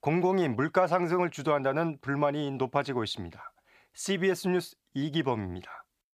공공이 물가 상승을 주도한다는 불만이 높아지고 있습니다. CBS 뉴스 이기범입니다.